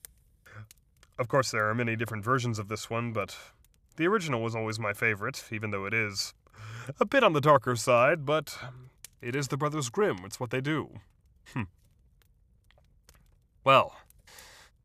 Of course, there are many different versions of this one, but the original was always my favorite, even though it is a bit on the darker side, but it is the Brothers Grimm. It's what they do. Hm. Well,